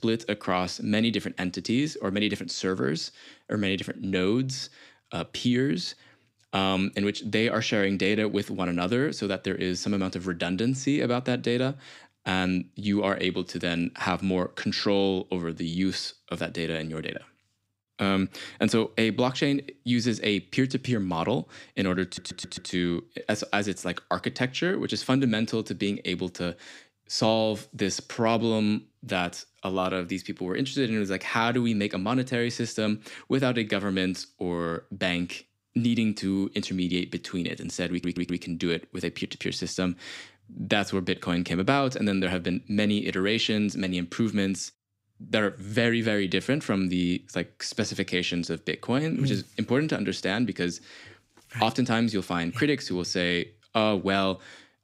across many different entities or many different servers or many different nodes, uh, peers, um, in which they are sharing data with one another so that there is some amount of redundancy about that data. And you are able to then have more control over the use of that data and your data. Um, and so, a blockchain uses a peer-to-peer model in order to as, as its like architecture, which is fundamental to being able to solve this problem that a lot of these people were interested in. It was like, how do we make a monetary system without a government or bank needing to intermediate between it? Instead, we can do it with a peer-to-peer system that's where bitcoin came about and then there have been many iterations many improvements that are very very different from the like specifications of bitcoin mm. which is important to understand because right. oftentimes you'll find critics who will say oh well